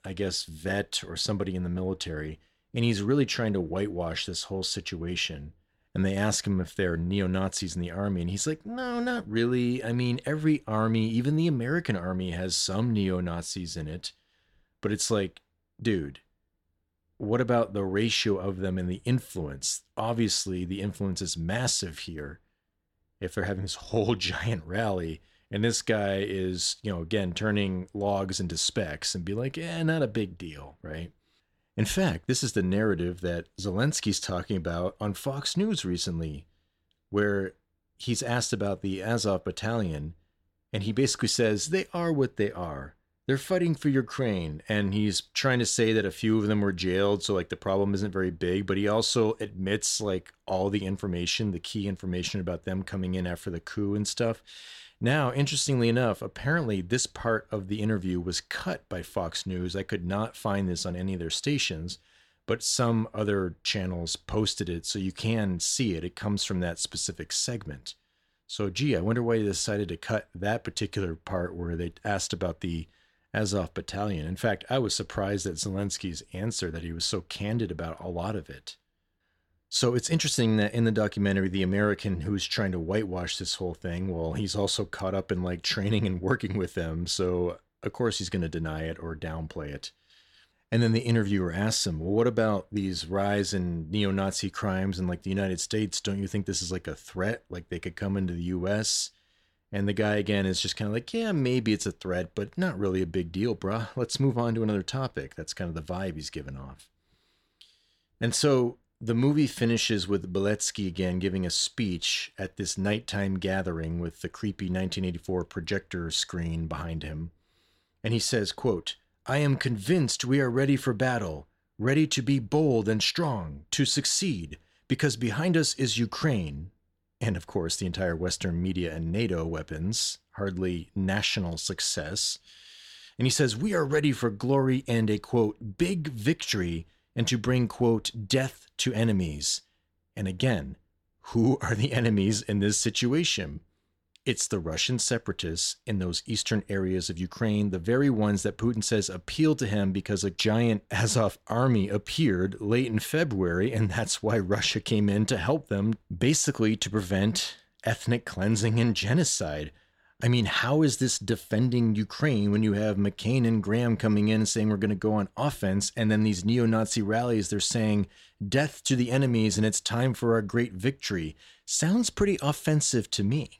I guess, vet or somebody in the military, and he's really trying to whitewash this whole situation. And they ask him if there are neo Nazis in the army, and he's like, No, not really. I mean, every army, even the American army, has some neo Nazis in it. But it's like, dude. What about the ratio of them and the influence? Obviously, the influence is massive here. If they're having this whole giant rally and this guy is, you know, again, turning logs into specs and be like, eh, not a big deal, right? In fact, this is the narrative that Zelensky's talking about on Fox News recently, where he's asked about the Azov battalion and he basically says, they are what they are. They're fighting for Ukraine, and he's trying to say that a few of them were jailed, so like the problem isn't very big, but he also admits like all the information, the key information about them coming in after the coup and stuff. Now, interestingly enough, apparently this part of the interview was cut by Fox News. I could not find this on any of their stations, but some other channels posted it, so you can see it. It comes from that specific segment. So, gee, I wonder why they decided to cut that particular part where they asked about the Azov battalion. In fact, I was surprised at Zelensky's answer that he was so candid about a lot of it. So it's interesting that in the documentary, the American who's trying to whitewash this whole thing, well, he's also caught up in like training and working with them, so of course he's going to deny it or downplay it. And then the interviewer asks him, well, what about these rise in neo Nazi crimes in like the United States? Don't you think this is like a threat? Like they could come into the US? and the guy again is just kind of like yeah maybe it's a threat but not really a big deal bruh let's move on to another topic that's kind of the vibe he's given off. and so the movie finishes with beletsky again giving a speech at this nighttime gathering with the creepy nineteen eighty four projector screen behind him and he says quote i am convinced we are ready for battle ready to be bold and strong to succeed because behind us is ukraine and of course the entire western media and nato weapons hardly national success and he says we are ready for glory and a quote big victory and to bring quote death to enemies and again who are the enemies in this situation it's the Russian separatists in those eastern areas of Ukraine, the very ones that Putin says appealed to him because a giant Azov army appeared late in February, and that's why Russia came in to help them, basically to prevent ethnic cleansing and genocide. I mean, how is this defending Ukraine when you have McCain and Graham coming in saying we're going to go on offense, and then these neo Nazi rallies, they're saying death to the enemies and it's time for our great victory? Sounds pretty offensive to me.